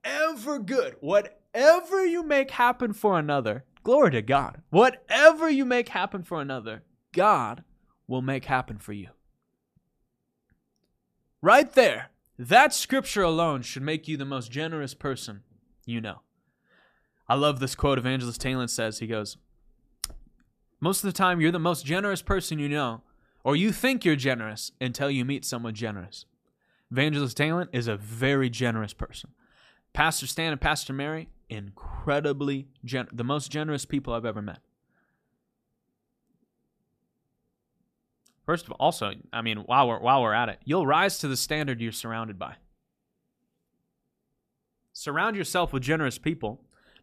good, whatever you make happen for another, glory to God. Whatever you make happen for another, God will make happen for you. Right there, that scripture alone should make you the most generous person you know. I love this quote. Evangelist Talon says he goes. Most of the time, you're the most generous person you know. Or you think you're generous until you meet someone generous. Evangelist Talent is a very generous person. Pastor Stan and Pastor Mary, incredibly gen—the most generous people I've ever met. First of all, also, I mean, while are while we're at it, you'll rise to the standard you're surrounded by. Surround yourself with generous people.